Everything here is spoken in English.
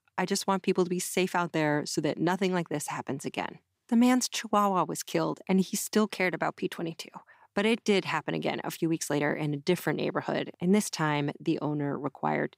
I just want people to be safe out there so that nothing like this happens again. The man's chihuahua was killed and he still cared about P22, but it did happen again a few weeks later in a different neighborhood. And this time the owner required